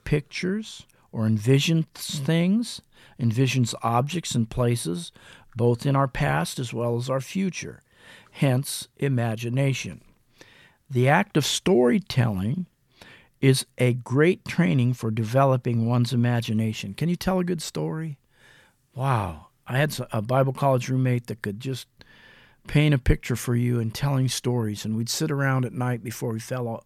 pictures or envisions things, envisions objects and places, both in our past as well as our future. Hence, imagination. The act of storytelling is a great training for developing one's imagination. Can you tell a good story? Wow i had a bible college roommate that could just paint a picture for you and telling stories and we'd sit around at night before we fell